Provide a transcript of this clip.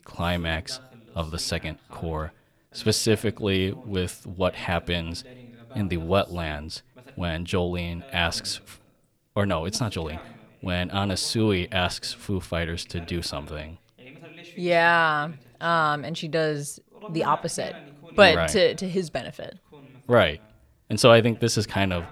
climax of the second core, specifically with what happens in the wetlands when Jolene asks, or no, it's not Jolene. When Anasui asks Foo Fighters to do something, yeah, um, and she does the opposite, but right. to to his benefit, right. And so I think this is kind of